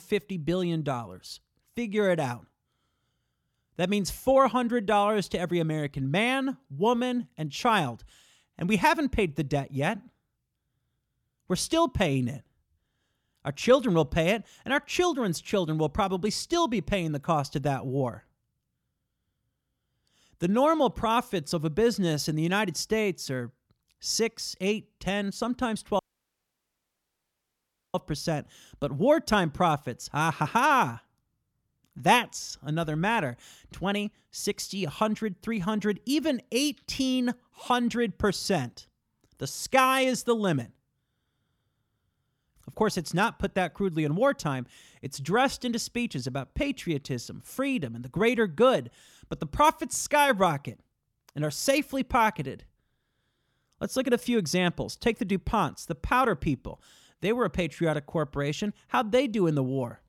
$50 billion. Figure it out. That means $400 to every American man, woman, and child. And we haven't paid the debt yet. We're still paying it. Our children will pay it, and our children's children will probably still be paying the cost of that war. The normal profits of a business in the United States are 6, 8, 10, sometimes 12%. But wartime profits, ha ha ha, that's another matter. 20, 60, 100, 300, even 1800%. The sky is the limit of course it's not put that crudely in wartime. it's dressed into speeches about patriotism, freedom, and the greater good. but the profits skyrocket and are safely pocketed. let's look at a few examples. take the duponts, the powder people. they were a patriotic corporation. how'd they do in the war?